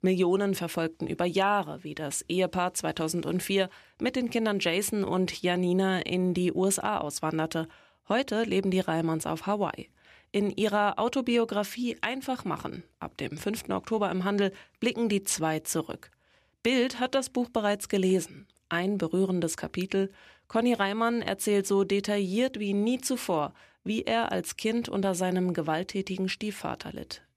Millionen verfolgten über Jahre, wie das Ehepaar 2004 mit den Kindern Jason und Janina in die USA auswanderte. Heute leben die Reimanns auf Hawaii. In ihrer Autobiografie "Einfach machen" ab dem 5. Oktober im Handel blicken die zwei zurück. Bild hat das Buch bereits gelesen. Ein berührendes Kapitel. Conny Reimann erzählt so detailliert wie nie zuvor wie er als Kind unter seinem gewalttätigen Stiefvater litt.